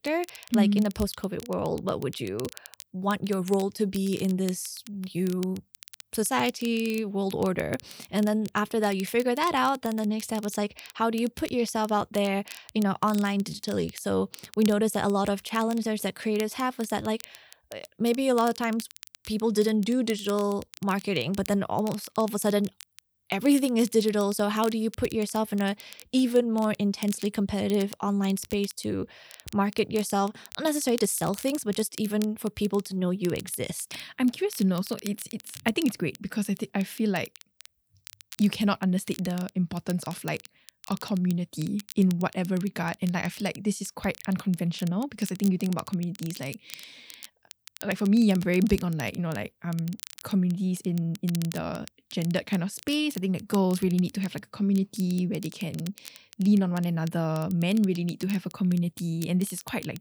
mm-hmm. like in a post covid world what would you want your role to be in this new society, world order. And then after that you figure that out, then the next step was like, how do you put yourself out there, you know, online digitally? So we noticed that a lot of challenges that creators have was that like maybe a lot of times people didn't do digital marketing, but then almost all of a sudden Everything is digital. So how do you put yourself in a even more intensely competitive online space to market yourself? Not necessarily to sell things, but just even for people to know you exist. I'm curious to know. So it's it's I think it's great because I think I feel like you cannot understand the importance of like a community in whatever regard. And like I feel like this is quite unconventional because I think you think about communities like like for me, I'm very big on like, you know, like um communities in in the gendered kind of space i think that girls really need to have like a community where they can lean on one another men really need to have a community and this is quite like